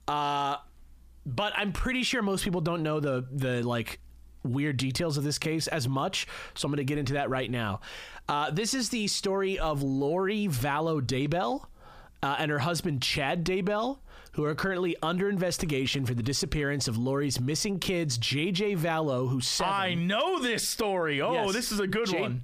but I'm pretty sure most people don't know the the like weird details of this case as much. So I'm going to get into that right now. Uh, this is the story of Lori Vallow Daybell uh, and her husband Chad Daybell, who are currently under investigation for the disappearance of Lori's missing kids, JJ Vallow, who I know this story. Oh, yes. this is a good J- one.